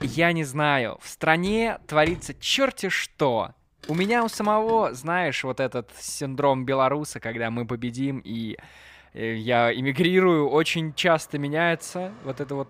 я не знаю. В стране творится черти что. У меня у самого, знаешь, вот этот синдром белоруса, когда мы победим и я эмигрирую, очень часто меняется вот это